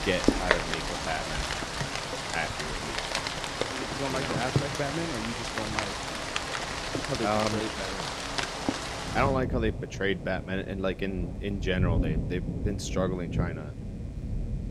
get how to make a Batman accurately you don't you like the like batman or you just don't like how they portrayed um, batman i don't like how they portrayed batman and like in in general they, they've they been struggling trying to